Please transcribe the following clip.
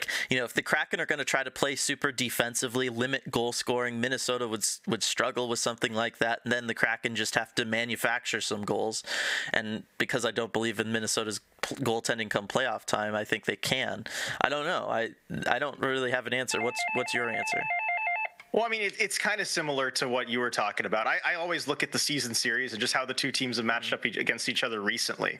you know, if the Kraken are going to try to play super defensively, limit goal scoring, Minnesota would would struggle with something like that and then the Kraken just have to manufacture some goals. And because I don't believe in Minnesota's p- goaltending come playoff time, I think they can. I don't know. I I don't really have an answer. What's what's your answer? Well, I mean, it, it's kind of similar to what you were talking about. I, I always look at the season series and just how the two teams have matched mm-hmm. up against each other recently,